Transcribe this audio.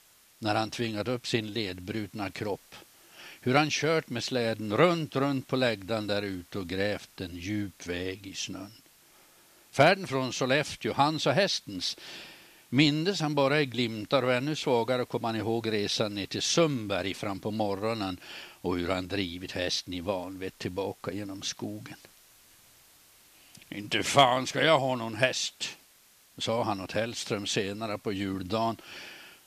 när han tvingat upp sin ledbrutna kropp, hur han kört med släden runt, runt på lägdan ute och grävt en djup väg i snön. Färden från Sollefteå, hans och hästens, mindes han bara i glimtar och ännu svagare kom han ihåg resan ner till Sundberg fram på morgonen och hur han drivit hästen i vanvett tillbaka genom skogen. Inte fan ska jag ha någon häst, sa han åt Hellström senare på juldagen